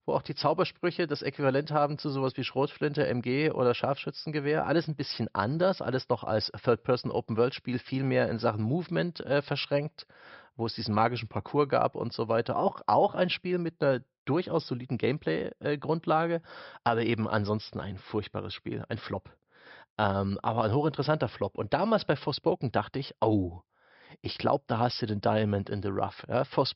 wo auch die Zaubersprüche das Äquivalent haben zu sowas wie Schrotflinte, MG oder Scharfschützengewehr. Alles ein bisschen anders, alles noch als Third-Person-Open-World-Spiel viel mehr in Sachen Movement äh, verschränkt, wo es diesen magischen Parcours gab und so weiter. Auch, auch ein Spiel mit einer durchaus soliden Gameplay-Grundlage, äh, aber eben ansonsten ein furchtbares Spiel, ein Flop, ähm, aber ein hochinteressanter Flop. Und damals bei Forspoken dachte ich, oh. Ich glaube, da hast du den Diamond in the Rough. Ja,